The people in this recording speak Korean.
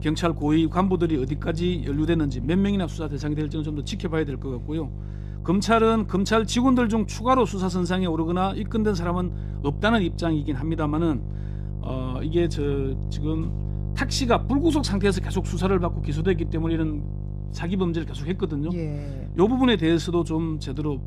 경찰 고위 간부들이 어디까지 연루됐는지 몇 명이나 수사 대상이 될지는 좀더 지켜봐야 될것 같고요. 검찰은, 검찰 직원들 중 추가로 수사 선상에 오르거나 입건된 사람은 없다는 입장이긴 합니다만은, 어, 이게, 저, 지금, 택시가 불구속 상태에서 계속 수사를 받고 기소됐기 때문에 이런 자기 범죄를 계속했거든요. 이 예. 부분에 대해서도 좀 제대로